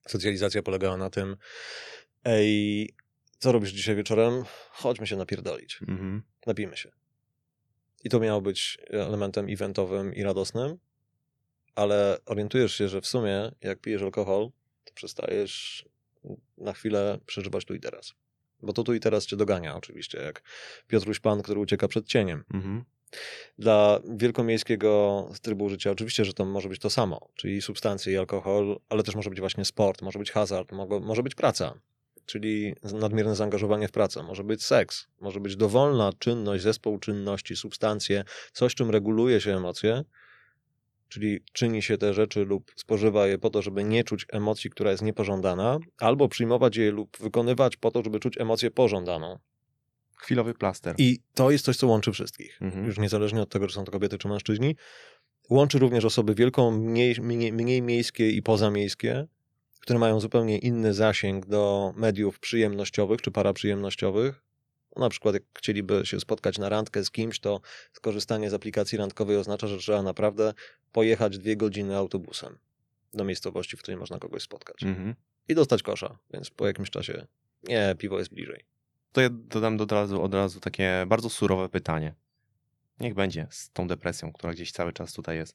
socjalizacja polegała na tym ej, co robisz dzisiaj wieczorem? Chodźmy się napierdolić. Mm-hmm. Napijmy się. I to miało być elementem eventowym i radosnym, ale orientujesz się, że w sumie jak pijesz alkohol, to przestajesz na chwilę przeżywać tu i teraz. Bo to tu i teraz cię dogania oczywiście, jak Piotruś Pan, który ucieka przed cieniem. Mm-hmm. Dla wielkomiejskiego trybu życia oczywiście, że to może być to samo, czyli substancje i alkohol, ale też może być właśnie sport, może być hazard, może być praca, czyli nadmierne zaangażowanie w pracę, może być seks, może być dowolna czynność, zespół czynności, substancje, coś, czym reguluje się emocje, czyli czyni się te rzeczy lub spożywa je po to, żeby nie czuć emocji, która jest niepożądana, albo przyjmować je lub wykonywać po to, żeby czuć emocję pożądaną. Chwilowy plaster. I to jest coś, co łączy wszystkich. Mhm. Już niezależnie od tego, czy są to kobiety, czy mężczyźni. Łączy również osoby wielką, mniej, mniej, mniej miejskie i pozamiejskie, które mają zupełnie inny zasięg do mediów przyjemnościowych, czy paraprzyjemnościowych. Na przykład, jak chcieliby się spotkać na randkę z kimś, to skorzystanie z aplikacji randkowej oznacza, że trzeba naprawdę pojechać dwie godziny autobusem do miejscowości, w której można kogoś spotkać. Mhm. I dostać kosza. Więc po jakimś czasie, nie, piwo jest bliżej. To ja dodam do od, razu, od razu takie bardzo surowe pytanie. Niech będzie z tą depresją, która gdzieś cały czas tutaj jest.